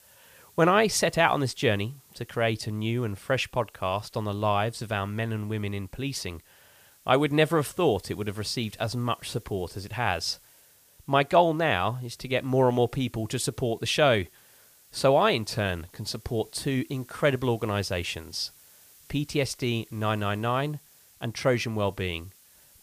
When I set out on this journey to create a new and fresh podcast on the lives of our men and women in policing, I would never have thought it would have received as much support as it has. My goal now is to get more and more people to support the show, so I, in turn, can support two incredible organisations. PTSD 999 and Trojan Wellbeing,